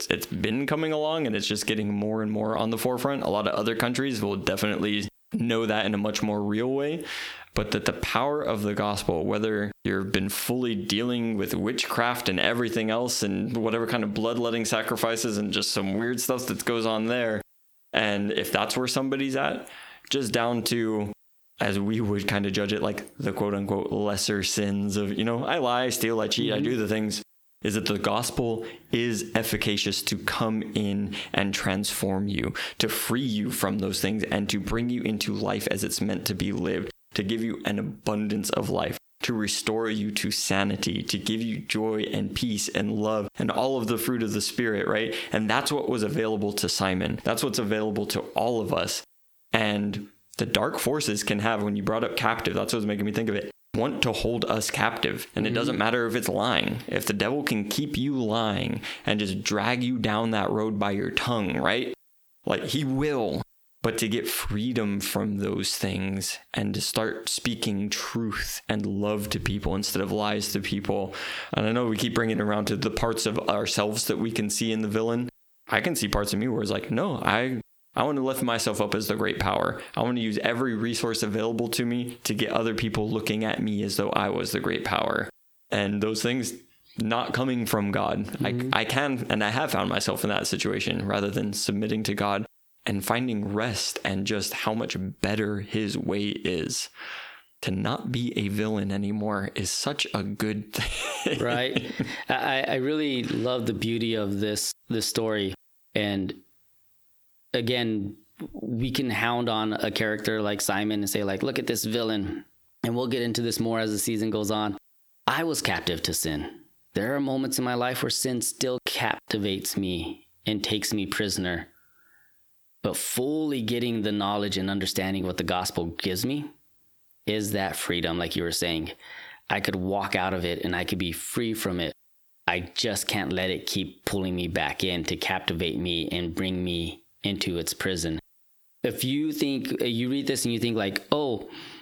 it's been coming along and it's just getting more and more on the forefront. A lot of other countries will definitely know that in a much more real way. But that the power of the gospel, whether you've been fully dealing with witchcraft and everything else and whatever kind of bloodletting sacrifices and just some weird stuff that goes on there. And if that's where somebody's at, just down to, as we would kind of judge it, like the quote unquote lesser sins of, you know, I lie, I steal, I cheat, mm-hmm. I do the things, is that the gospel is efficacious to come in and transform you, to free you from those things and to bring you into life as it's meant to be lived to give you an abundance of life to restore you to sanity to give you joy and peace and love and all of the fruit of the spirit right and that's what was available to simon that's what's available to all of us and the dark forces can have when you brought up captive that's what's making me think of it. want to hold us captive and it mm-hmm. doesn't matter if it's lying if the devil can keep you lying and just drag you down that road by your tongue right like he will but to get freedom from those things and to start speaking truth and love to people instead of lies to people and i know we keep bringing it around to the parts of ourselves that we can see in the villain i can see parts of me where it's like no I, I want to lift myself up as the great power i want to use every resource available to me to get other people looking at me as though i was the great power and those things not coming from god mm-hmm. I, I can and i have found myself in that situation rather than submitting to god and finding rest and just how much better his way is to not be a villain anymore is such a good thing right i i really love the beauty of this this story and again we can hound on a character like simon and say like look at this villain and we'll get into this more as the season goes on i was captive to sin there are moments in my life where sin still captivates me and takes me prisoner but fully getting the knowledge and understanding what the gospel gives me is that freedom, like you were saying. I could walk out of it and I could be free from it. I just can't let it keep pulling me back in to captivate me and bring me into its prison. If you think, you read this and you think, like, oh,